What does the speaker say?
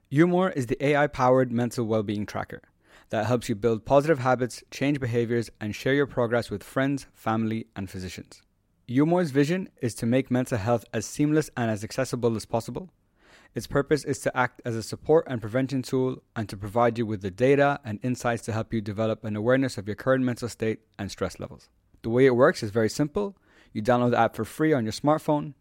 umor is the ai-powered mental well-being tracker that helps you build positive habits change behaviors and share your progress with friends family and physicians umor's vision is to make mental health as seamless and as accessible as possible its purpose is to act as a support and prevention tool and to provide you with the data and insights to help you develop an awareness of your current mental state and stress levels. The way it works is very simple. You download the app for free on your smartphone.